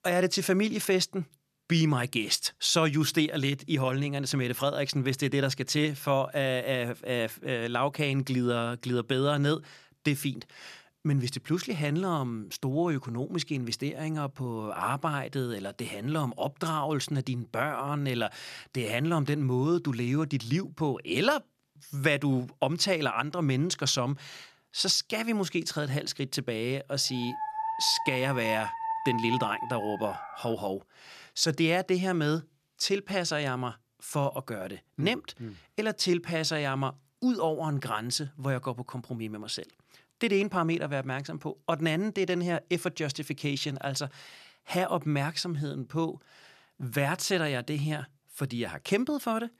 Og er det til familiefesten, Be my guest. Så juster lidt i holdningerne som Mette Frederiksen, hvis det er det, der skal til for, at uh, uh, uh, uh, lavkagen glider, glider bedre ned. Det er fint. Men hvis det pludselig handler om store økonomiske investeringer på arbejdet, eller det handler om opdragelsen af dine børn, eller det handler om den måde, du lever dit liv på, eller hvad du omtaler andre mennesker som, så skal vi måske træde et halvt skridt tilbage og sige, skal jeg være den lille dreng, der råber hov hov. Så det er det her med, tilpasser jeg mig for at gøre det nemt, mm. eller tilpasser jeg mig ud over en grænse, hvor jeg går på kompromis med mig selv. Det er det ene parameter at være opmærksom på. Og den anden, det er den her effort justification, altså have opmærksomheden på, værdsætter jeg det her, fordi jeg har kæmpet for det,